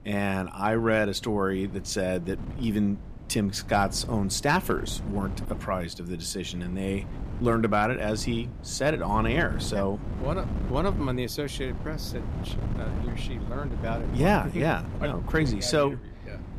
And I read a story that said that even Tim Scott's own staffers weren't apprised of the decision, and they learned about it as he said it on air. So yeah. one of, one of them on the Associated Press said she, uh, he or she learned about it. Before. Yeah, yeah. no, crazy. So yeah.